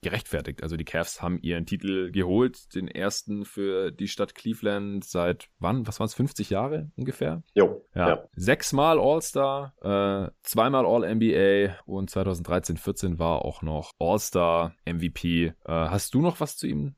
gerechtfertigt. Also die Cavs haben ihren Titel geholt, den ersten für die Stadt Cleveland seit wann, was waren es, 50 Jahre ungefähr? Jo. Ja. ja. Sechsmal All-Star, zweimal All-NBA und 2013-14 war auch noch All-Star-MVP. Hast du noch was zu ihm